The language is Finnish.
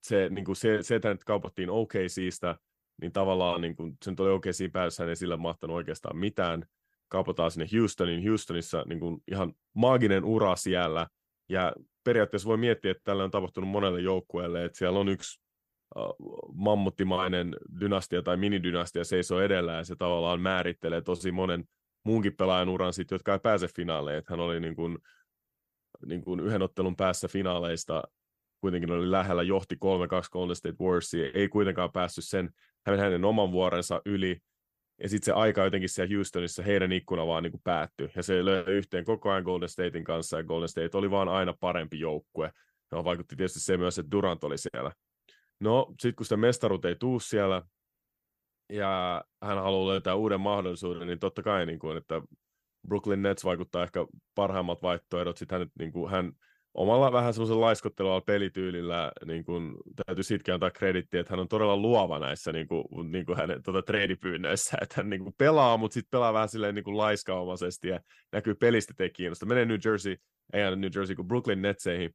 se, niin se, se, että hänet kaupattiin OK siistä, niin tavallaan niin sen OK hän ei sillä mahtanut oikeastaan mitään. Kaupataan sinne Houstonin. Houstonissa niin kun ihan maaginen ura siellä ja periaatteessa voi miettiä, että tällä on tapahtunut monelle joukkueelle, että siellä on yksi uh, mammuttimainen dynastia tai minidynastia seisoo edellä ja se tavallaan määrittelee tosi monen muunkin pelaajan uran siitä, jotka ei pääse finaaleihin. hän oli niin kuin, niin kuin päässä finaaleista, kuitenkin oli lähellä, johti 3-2 Golden State Wars. ei kuitenkaan päässyt sen hänen oman vuorensa yli, ja sitten se aika jotenkin siellä Houstonissa, heidän ikkuna vaan niin päättyi. Ja se löytää yhteen koko ajan Golden Statein kanssa, ja Golden State oli vaan aina parempi joukkue. Ja no, vaikutti tietysti se myös, että Durant oli siellä. No, sitten kun se ei tuu siellä, ja hän haluaa löytää uuden mahdollisuuden, niin totta kai niin kun, että Brooklyn Nets vaikuttaa ehkä parhaimmat vaihtoehdot, sitten hän... Niin kun, hän omalla vähän semmoisen laiskottelua pelityylillä niin kuin, täytyy sitkin antaa kredittiä, että hän on todella luova näissä niin kuin, niin hänen tuota, että hän niin pelaa, mutta sitten pelaa vähän silleen niin laiskaomaisesti ja näkyy pelistä Sitten Menee New Jersey, ei aina New Jersey, kuin Brooklyn Netseihin.